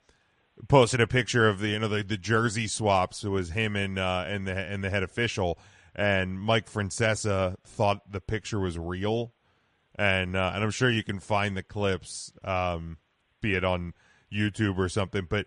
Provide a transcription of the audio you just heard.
Posted a picture of the you know the, the jersey swaps. It was him and uh, and the and the head official and Mike Francesa thought the picture was real, and uh, and I'm sure you can find the clips, um, be it on YouTube or something. But